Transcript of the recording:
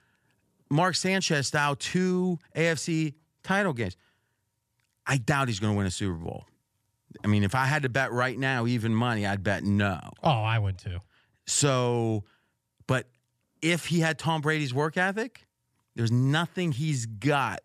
Mark Sanchez style two AFC title games. I doubt he's going to win a Super Bowl. I mean, if I had to bet right now, even money, I'd bet no. Oh, I would too. So, but if he had Tom Brady's work ethic, there's nothing he's got